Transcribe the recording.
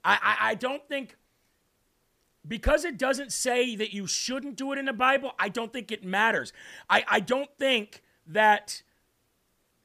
I, I, I don't think because it doesn't say that you shouldn't do it in the Bible, I don't think it matters. I, I don't think that